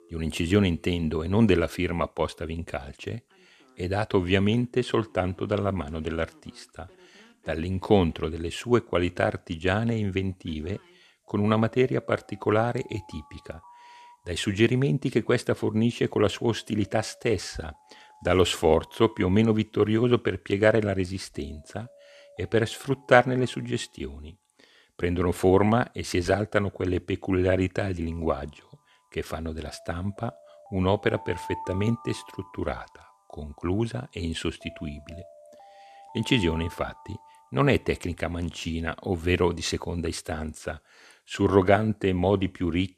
di un'incisione intendo e non della firma apposta vincalce, è dato ovviamente soltanto dalla mano dell'artista. Dall'incontro delle sue qualità artigiane e inventive con una materia particolare e tipica, dai suggerimenti che questa fornisce con la sua ostilità stessa, dallo sforzo più o meno vittorioso per piegare la resistenza e per sfruttarne le suggestioni. Prendono forma e si esaltano quelle peculiarità di linguaggio che fanno della stampa un'opera perfettamente strutturata, conclusa e insostituibile. L'incisione, infatti, non è tecnica mancina, ovvero di seconda istanza, surrogante modi più